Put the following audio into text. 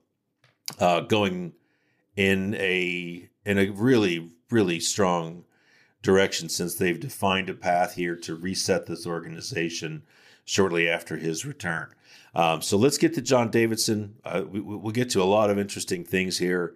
uh, going in a in a really really strong direction since they've defined a path here to reset this organization shortly after his return. Um, so let's get to John Davidson. Uh, we, we'll get to a lot of interesting things here.